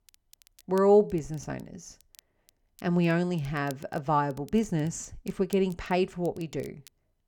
We're all business owners, and we only have a viable business if we're getting paid for what we do